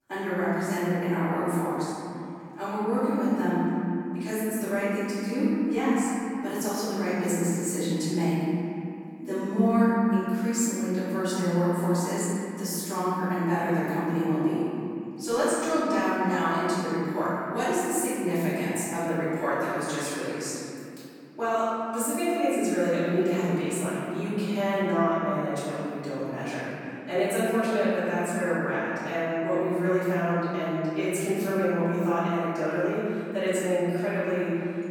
underrepresented in our workforce. And we're working with them because it's the right thing to do, yes, but it's also the right business decision to make. The more increasingly diverse their workforce is, the stronger and better their company will be. So let's drill down now into the report. What is the significance of the report that was just released? Well, the significance is really that we need to have a baseline. You cannot manage what you don't measure. And it's unfortunate, but that's where we're at. And what we've really found and it's confirming what we thought anecdotally that it's an incredibly